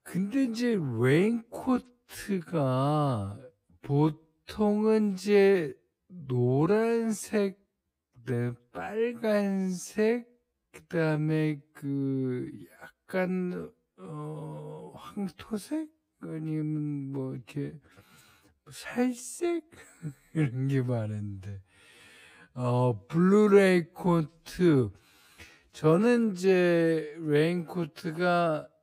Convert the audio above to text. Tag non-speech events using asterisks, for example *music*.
근데 이제 레인코트가 보통은 이제 노란색, 네, 빨간색 그다음에 그 약간 어, 황토색 아니면 뭐 이렇게 살색 *laughs* 이런 게 많은데 어, 블루 레인 코트 저는 이제 레인 코트가